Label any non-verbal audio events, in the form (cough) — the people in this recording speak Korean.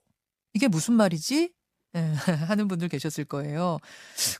이게 무슨 말이지? (laughs) 하는 분들 계셨을 거예요.